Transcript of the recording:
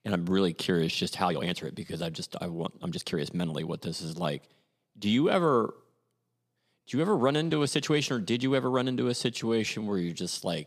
and I'm really curious just how you'll answer it because I just I want I'm just curious mentally what this is like. Do you ever do you ever run into a situation or did you ever run into a situation where you're just